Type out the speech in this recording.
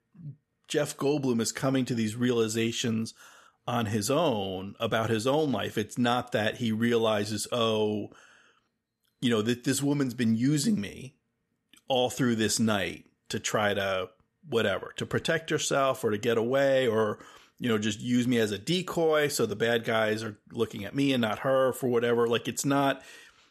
Jeff Goldblum is coming to these realizations on his own about his own life. It's not that he realizes, "Oh, you know, that this woman's been using me all through this night." to try to whatever to protect herself or to get away or you know just use me as a decoy so the bad guys are looking at me and not her for whatever like it's not